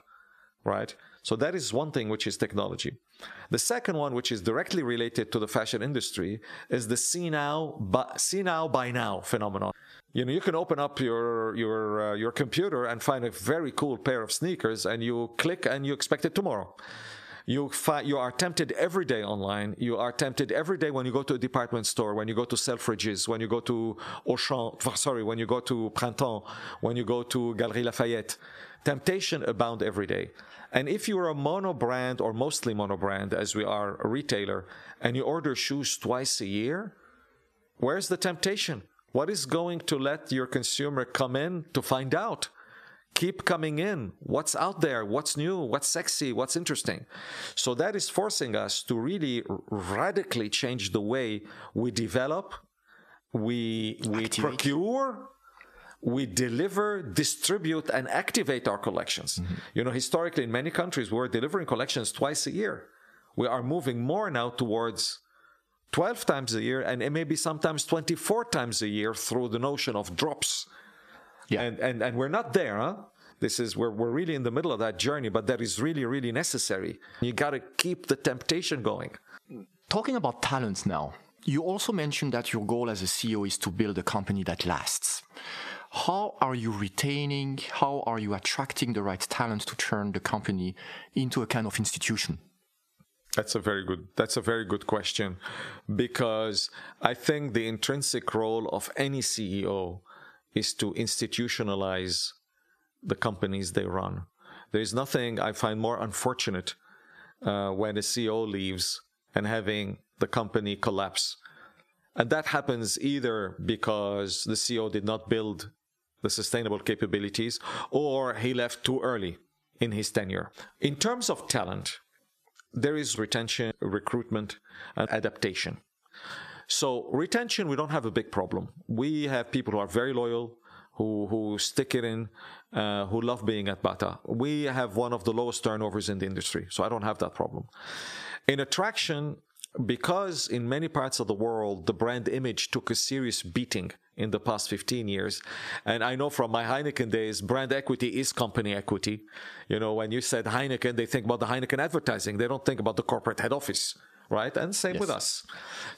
right? So that is one thing which is technology. The second one, which is directly related to the fashion industry, is the see now, but see now by now" phenomenon. You know you can open up your your uh, your computer and find a very cool pair of sneakers and you click and you expect it tomorrow. You, fi- you are tempted every day online. you are tempted every day when you go to a department store, when you go to Selfridge's, when you go to Auchan, sorry, when you go to Printemps, when you go to Galerie Lafayette temptation abound every day and if you are a mono brand or mostly mono brand as we are a retailer and you order shoes twice a year where's the temptation what is going to let your consumer come in to find out keep coming in what's out there what's new what's sexy what's interesting so that is forcing us to really radically change the way we develop we we Activate. procure we deliver distribute and activate our collections mm-hmm. you know historically in many countries we're delivering collections twice a year we are moving more now towards 12 times a year and it may be sometimes 24 times a year through the notion of drops yeah. and, and and we're not there huh? this is we're, we're really in the middle of that journey but that is really really necessary you gotta keep the temptation going talking about talents now you also mentioned that your goal as a ceo is to build a company that lasts how are you retaining, how are you attracting the right talent to turn the company into a kind of institution? That's a very good that's a very good question. Because I think the intrinsic role of any CEO is to institutionalize the companies they run. There is nothing I find more unfortunate uh, when a CEO leaves and having the company collapse. And that happens either because the CEO did not build the sustainable capabilities, or he left too early in his tenure. In terms of talent, there is retention, recruitment, and adaptation. So, retention, we don't have a big problem. We have people who are very loyal, who, who stick it in, uh, who love being at Bata. We have one of the lowest turnovers in the industry, so I don't have that problem. In attraction, because in many parts of the world, the brand image took a serious beating. In the past 15 years. And I know from my Heineken days, brand equity is company equity. You know, when you said Heineken, they think about the Heineken advertising, they don't think about the corporate head office, right? And same yes. with us.